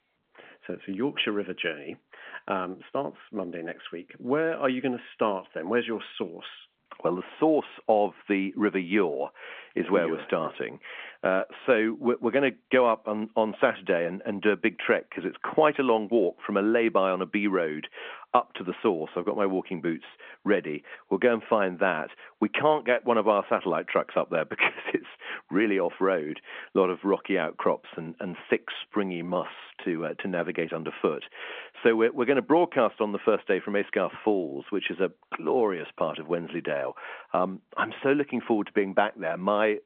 So it's a Yorkshire River Journey um, starts Monday next week. Where are you going to start then? Where's your source? Well, the source of the River Yore is where we're starting. Uh, so we're, we're going to go up on, on Saturday and, and do a big trek because it's quite a long walk from a lay-by on a B road up to the source. I've got my walking boots ready. We'll go and find that. We can't get one of our satellite trucks up there because it's really off-road, a lot of rocky outcrops and, and thick springy moss to, uh, to navigate underfoot. So we're, we're going to broadcast on the first day from Aysgarth Falls, which is a glorious part of Wednesday day. Um, I'm so looking forward to being back there. My